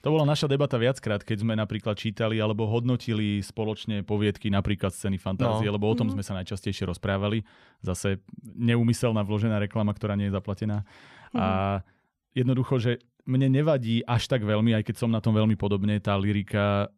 To bola naša debata viackrát, keď sme napríklad čítali alebo hodnotili spoločne poviedky, napríklad scény fantázie, no. lebo o tom mm-hmm. sme sa najčastejšie rozprávali. Zase neumyselná vložená reklama, ktorá nie je zaplatená. Mm-hmm. A jednoducho, že mne nevadí až tak veľmi, aj keď som na tom veľmi podobne, tá lirika